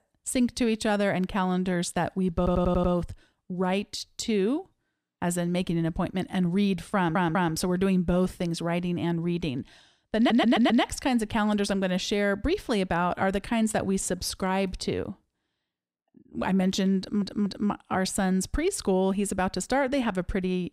sync to each other and calendars that we both write to. As in making an appointment and read from. So we're doing both things, writing and reading. The next kinds of calendars I'm going to share briefly about are the kinds that we subscribe to. I mentioned my, our son's preschool. He's about to start. They have a pretty